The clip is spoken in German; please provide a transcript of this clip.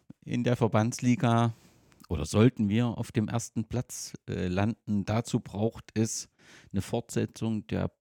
in der Verbandsliga oder sollten wir auf dem ersten Platz äh, landen. Dazu braucht es eine Fortsetzung der